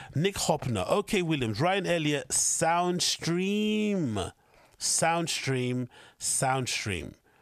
Nick Hopner. OK Williams. Ryan Elliot, Soundstream. Soundstream,